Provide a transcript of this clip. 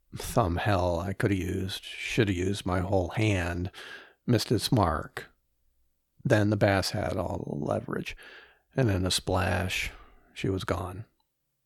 thumb hell, I could have used, should have used my whole hand, missed its mark. Then the bass had all the leverage, and in a splash, she was gone.